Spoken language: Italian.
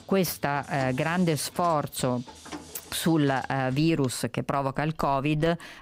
questo eh, grande sforzo sul eh, virus che provoca il COVID